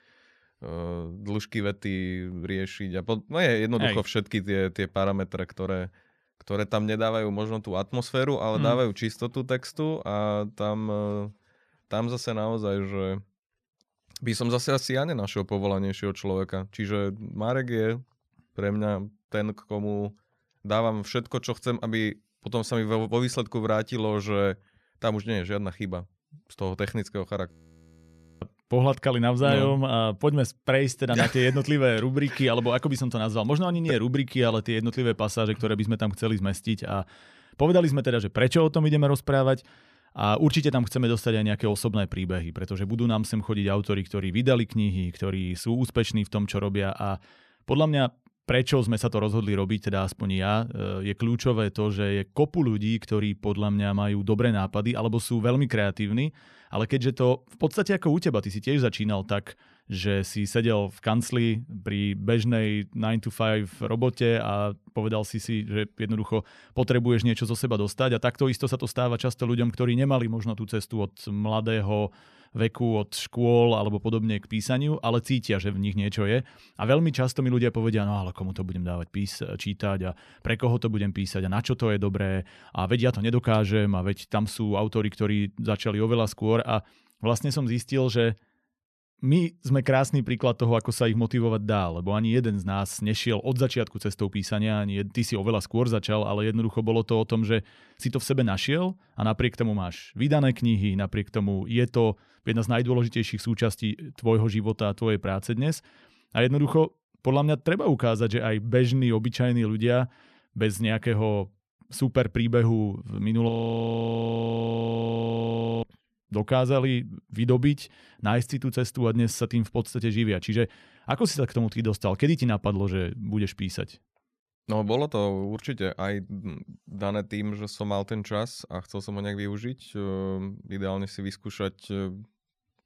dĺžky vety riešiť no je jednoducho Ej. všetky tie, tie parametre, ktoré, ktoré tam nedávajú možno tú atmosféru, ale mm. dávajú čistotu textu a tam tam zase naozaj, že by som zase asi ani našeho povolanejšieho človeka čiže Marek je pre mňa ten, k komu dávam všetko, čo chcem, aby potom sa mi vo výsledku vrátilo, že tam už nie je žiadna chyba z toho technického charakteru. pohľadkali navzájom no. a poďme prejsť teda na tie jednotlivé rubriky alebo ako by som to nazval, možno ani nie rubriky ale tie jednotlivé pasáže, ktoré by sme tam chceli zmestiť a povedali sme teda, že prečo o tom ideme rozprávať a určite tam chceme dostať aj nejaké osobné príbehy pretože budú nám sem chodiť autory, ktorí vydali knihy, ktorí sú úspešní v tom, čo robia a podľa mňa Prečo sme sa to rozhodli robiť, teda aspoň ja, je kľúčové to, že je kopu ľudí, ktorí podľa mňa majú dobré nápady alebo sú veľmi kreatívni, ale keďže to v podstate ako u teba, ty si tiež začínal tak že si sedel v kancli pri bežnej 9 to 5 robote a povedal si si, že jednoducho potrebuješ niečo zo seba dostať a takto isto sa to stáva často ľuďom, ktorí nemali možno tú cestu od mladého veku od škôl alebo podobne k písaniu, ale cítia, že v nich niečo je. A veľmi často mi ľudia povedia, no ale komu to budem dávať pís, čítať a pre koho to budem písať a na čo to je dobré a veď ja to nedokážem a veď tam sú autory, ktorí začali oveľa skôr a vlastne som zistil, že my sme krásny príklad toho, ako sa ich motivovať dá, lebo ani jeden z nás nešiel od začiatku cestou písania, ani ty si oveľa skôr začal, ale jednoducho bolo to o tom, že si to v sebe našiel a napriek tomu máš vydané knihy, napriek tomu je to jedna z najdôležitejších súčastí tvojho života a tvojej práce dnes. A jednoducho, podľa mňa treba ukázať, že aj bežní, obyčajní ľudia bez nejakého super príbehu v minulosti, dokázali vydobiť, nájsť si tú cestu a dnes sa tým v podstate živia. Čiže ako si sa k tomu ty dostal? Kedy ti napadlo, že budeš písať? No bolo to určite aj dané tým, že som mal ten čas a chcel som ho nejak využiť. Ideálne si vyskúšať